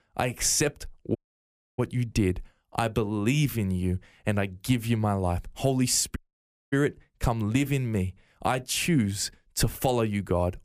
I accept what you did. I believe in you and I give you my life. Holy Spirit, come live in me. I choose to follow you, God,